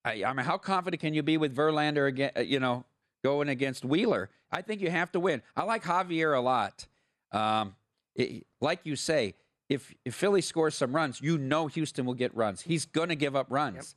I, I mean, how confident can you be with Verlander again? You know. Going against Wheeler, I think you have to win. I like Javier a lot. Um, it, like you say, if, if Philly scores some runs, you know Houston will get runs. He's going to give up runs